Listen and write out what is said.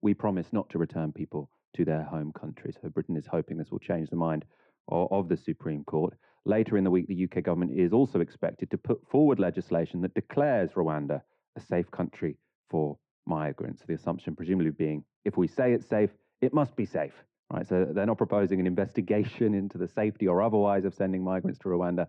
we promise not to return people to their home countries so britain is hoping this will change the mind of, of the supreme court later in the week the uk government is also expected to put forward legislation that declares rwanda a safe country for migrants the assumption presumably being if we say it's safe it must be safe right so they're not proposing an investigation into the safety or otherwise of sending migrants to rwanda